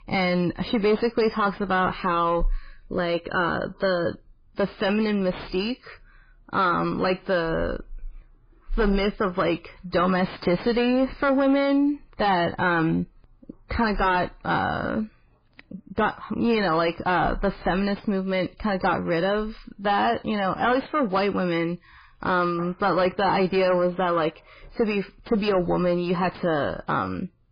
and she basically talks about how like uh the the feminine mystique um like the the myth of like domesticity for women that um kind of got uh got you know like uh the feminist movement kind of got rid of that you know at least for white women um but like the idea was that like to be to be a woman you had to um